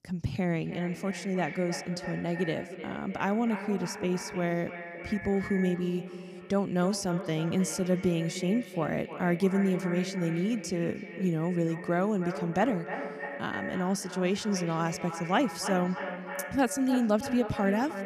comparing. And unfortunately, that goes into a negative. Um, but I want to create a space where people who maybe, don't know something instead of being ashamed for it are given the information they need to you know really grow and become better um, in all situations and all aspects of life. So if that's something you'd love to be a part of,